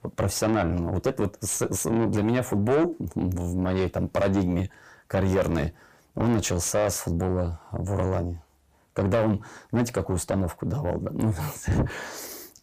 профессиональному Вот это вот ну для меня футбол в моей там парадигме карьерной, он начался с футбола в Уралане. Когда он, знаете, какую установку давал,